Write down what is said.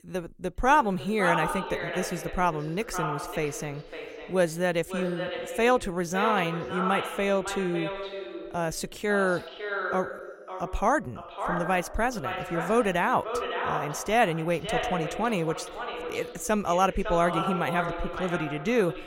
the the problem here, and I think that this is the problem Nixon was facing, was that if you fail to resign, you might fail to uh, secure a, a pardon from the vice president. If you're voted out uh, instead, and you wait until 2020, which it, some a lot of people argue he might have the proclivity to do,